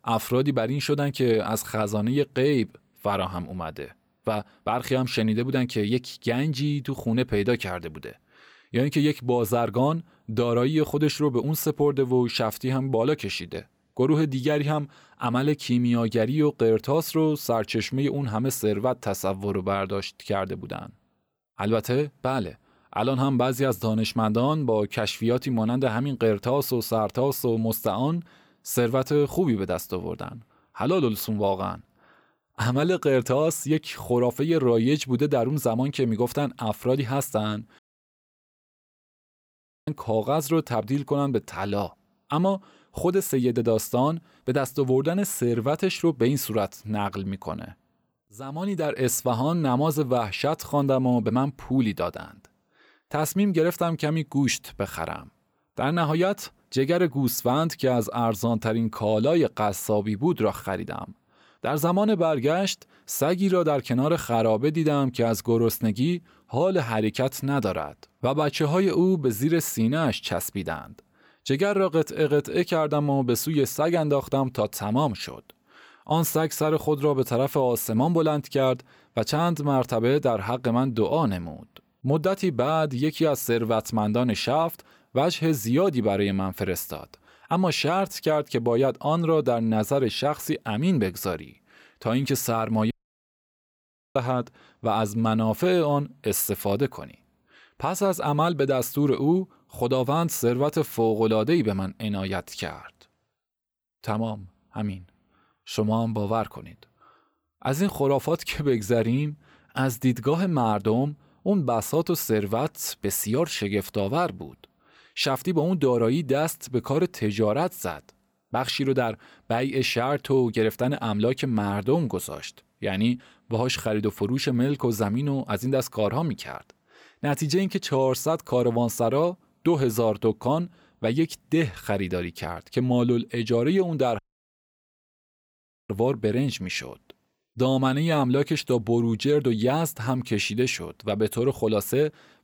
افرادی بر این شدن که از خزانه غیب فراهم اومده و برخی هم شنیده بودن که یک گنجی تو خونه پیدا کرده بوده یا یعنی اینکه یک بازرگان دارایی خودش رو به اون سپرده و شفتی هم بالا کشیده گروه دیگری هم عمل کیمیاگری و قرتاس رو سرچشمه اون همه ثروت تصور رو برداشت کرده بودند البته بله الان هم بعضی از دانشمندان با کشفیاتی مانند همین قرتاس و سرتاس و مستعان ثروت خوبی به دست آوردن حلال واقعاً عمل قرتاس یک خرافه رایج بوده در اون زمان که میگفتن افرادی هستن کاغذ رو تبدیل کنن به طلا اما خود سید داستان به دست آوردن ثروتش رو به این صورت نقل میکنه زمانی در اصفهان نماز وحشت خواندم و به من پولی دادند تصمیم گرفتم کمی گوشت بخرم در نهایت جگر گوسفند که از ارزانترین کالای قصابی بود را خریدم در زمان برگشت سگی را در کنار خرابه دیدم که از گرسنگی حال حرکت ندارد و بچه های او به زیر سینهش چسبیدند. جگر را قطع قطع کردم و به سوی سگ انداختم تا تمام شد. آن سگ سر خود را به طرف آسمان بلند کرد و چند مرتبه در حق من دعا نمود. مدتی بعد یکی از ثروتمندان شفت وجه زیادی برای من فرستاد. اما شرط کرد که باید آن را در نظر شخصی امین بگذاری تا اینکه سرمایه دهد و از منافع آن استفاده کنی پس از عمل به دستور او خداوند ثروت فوق‌العاده‌ای به من عنایت کرد تمام همین شما هم باور کنید از این خرافات که بگذریم از دیدگاه مردم اون بساط و ثروت بسیار آور بود شفتی با اون دارایی دست به کار تجارت زد بخشی رو در بیع شرط و گرفتن املاک مردم گذاشت یعنی باهاش خرید و فروش ملک و زمین و از این دست کارها میکرد نتیجه اینکه 400 کاروانسرا 2000 دو دکان و یک ده خریداری کرد که مالول اجاره اون در خروار برنج میشد دامنه املاکش تا دا بروجرد و یزد هم کشیده شد و به طور خلاصه